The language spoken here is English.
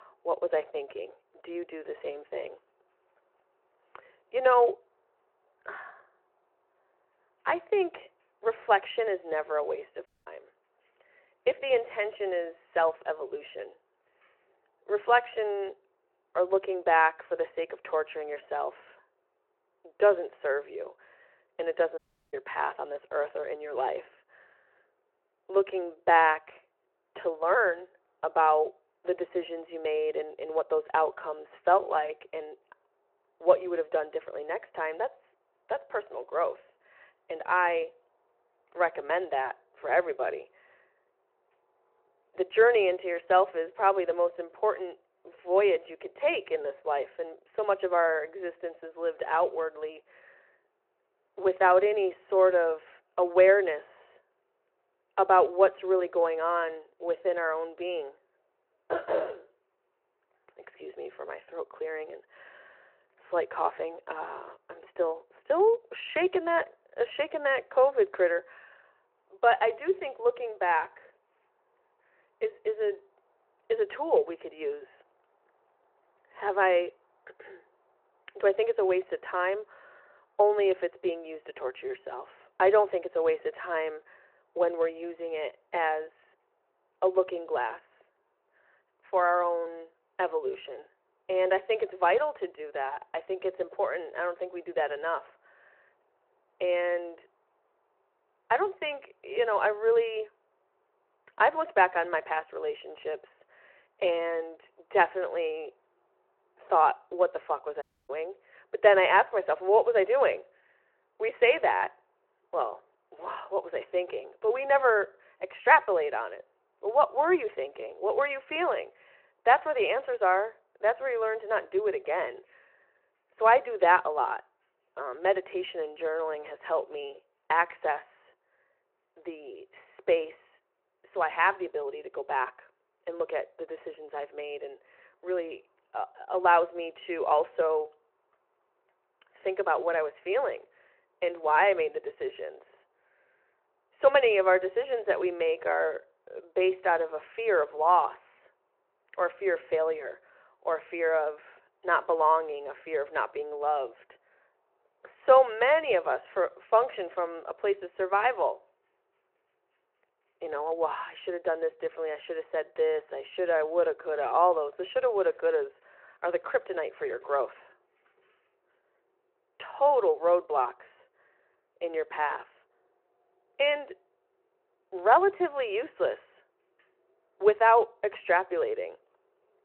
What was I thinking? Do you do the same thing? You know, I think reflection is never a waste of time. If the intention is self evolution, Reflection or looking back for the sake of torturing yourself doesn't serve you, and it doesn't your path on this earth or in your life. Looking back to learn about the decisions you made and, and what those outcomes felt like and what you would have done differently next time that's, that's personal growth. And I recommend that for everybody. The journey into yourself is probably the most important voyage you could take in this life, and so much of our existence is lived outwardly without any sort of awareness about what's really going on within our own being. Excuse me for my throat clearing and slight coughing. Uh, I'm still still shaking that uh, shaking that COVID critter, but I do think looking back is is a is a tool we could use. Have I do I think it's a waste of time only if it's being used to torture yourself. I don't think it's a waste of time when we're using it as a looking glass for our own evolution. And I think it's vital to do that. I think it's important. I don't think we do that enough. And I don't think, you know, I really i've looked back on my past relationships and definitely thought what the fuck was doing but then i ask myself well, what was i doing we say that well what was i thinking but we never extrapolate on it well, what were you thinking what were you feeling that's where the answers are that's where you learn to not do it again so i do that a lot um, meditation and journaling has helped me access the space so, I have the ability to go back and look at the decisions I've made and really uh, allows me to also think about what I was feeling and why I made the decisions. So many of our decisions that we make are based out of a fear of loss or a fear of failure or a fear of not belonging, a fear of not being loved. So many of us for, function from a place of survival. You know, well, I should have done this differently. I should have said this. I should, I would have, coulda, all those. The shoulda, woulda, couldas are the kryptonite for your growth. Total roadblocks in your path, and relatively useless without extrapolating.